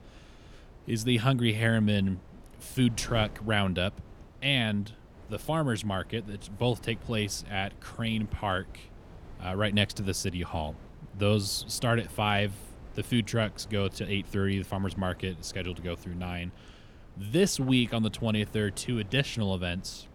is the Hungry Harriman food truck roundup and the farmers market that both take place at Crane Park uh, right next to the City Hall those start at 5 the food trucks go to 8:30 the farmers market is scheduled to go through 9 this week on the 20th there are two additional events